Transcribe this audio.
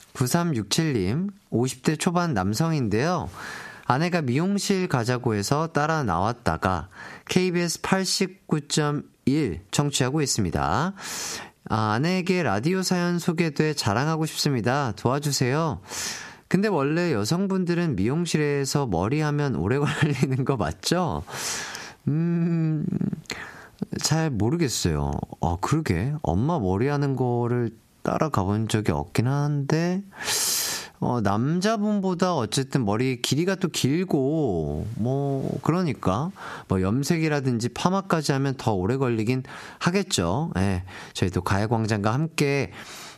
9367님, 50대 초반 남성인데요. 아내가 미용실 가자고 해서 따라 나왔다가, KBS 89.1 청취하고 있습니다. 아내에게 라디오 사연 소개돼 자랑하고 싶습니다. 도와주세요. 근데 원래 여성분들은 미용실에서 머리 하면 오래 걸리는 거 맞죠? 음잘 모르겠어요. 아 그러게 엄마 머리 하는 거를 따라 가본 적이 없긴 한데 어, 남자분보다 어쨌든 머리 길이가 또 길고 뭐 그러니까 뭐 염색이라든지 파마까지 하면 더 오래 걸리긴 하겠죠. 에 예, 저희도 가야 광장과 함께.